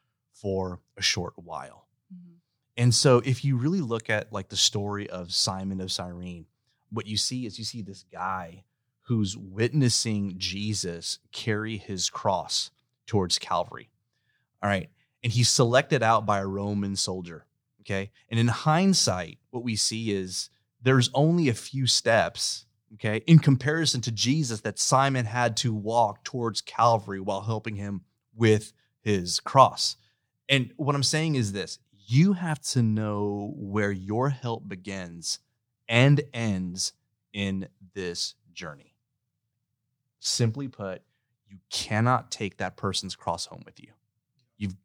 for a short while. Mm-hmm. And so if you really look at like the story of Simon of Cyrene, what you see is you see this guy who's witnessing Jesus carry his cross towards Calvary. All right, and he's selected out by a Roman soldier. Okay? and in hindsight what we see is there's only a few steps okay in comparison to Jesus that Simon had to walk towards Calvary while helping him with his cross and what I'm saying is this you have to know where your help begins and ends in this journey simply put you cannot take that person's cross home with you You've